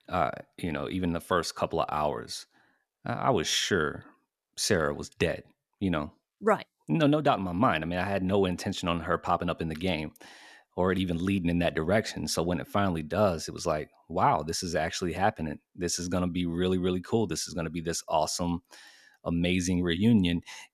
uh, you know even the first couple of hours i was sure sarah was dead you know right no, no doubt in my mind. I mean, I had no intention on her popping up in the game, or it even leading in that direction. So when it finally does, it was like, "Wow, this is actually happening. This is going to be really, really cool. This is going to be this awesome, amazing reunion."